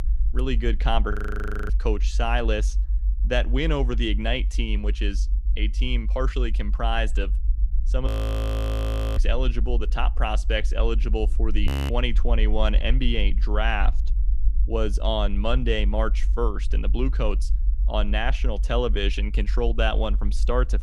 really good conversation with Coach Silas that win over the Ignite team, which is. A team partially comprised of some of prospects eligible, the top prospects eligible for the 2021 NBA draft was on Monday, March 1st. And the Bluecoats on national television controlled that one from start to